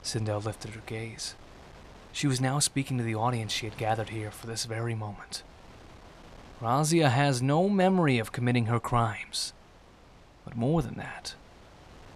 Sindal lifted her gaze she was now speaking to the audience she had gathered here for this very moment razia has no memory of committing her crimes but more than that